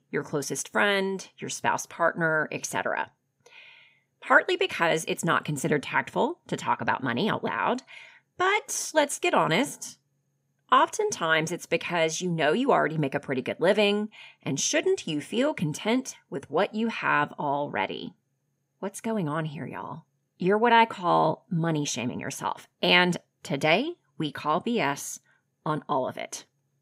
your closest friend your spouse partner etc partly because it's not considered tactful to talk about money out loud but let's get honest Oftentimes, it's because you know you already make a pretty good living, and shouldn't you feel content with what you have already? What's going on here, y'all? You're what I call money shaming yourself, and today we call BS on all of it.